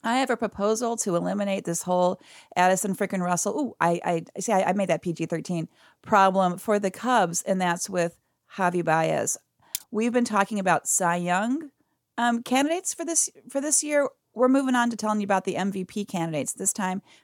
I have a proposal to eliminate this whole Addison Frickin' Russell. Ooh, I, I see, I, I made that PG 13 problem for the Cubs, and that's with Javi Baez. We've been talking about Cy Young um, candidates for this for this year. We're moving on to telling you about the MVP candidates, this time